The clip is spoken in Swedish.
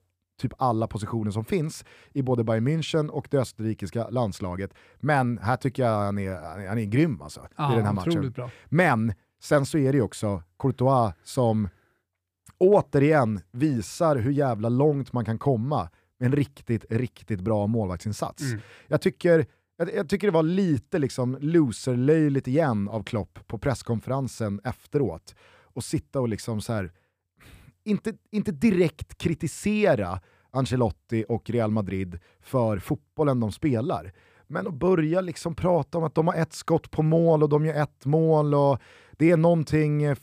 typ alla positioner som finns i både Bayern München och det österrikiska landslaget. Men här tycker jag att han, är, han är grym alltså. Ja, i den här otroligt matchen. Bra. Men sen så är det ju också Courtois som återigen visar hur jävla långt man kan komma med en riktigt, riktigt bra målvaktsinsats. Mm. Jag, tycker, jag, jag tycker det var lite liksom loserlöjligt igen av Klopp på presskonferensen efteråt. Och sitta och liksom så här inte, inte direkt kritisera Ancelotti och Real Madrid för fotbollen de spelar. Men att börja liksom prata om att de har ett skott på mål och de gör ett mål och det är någonting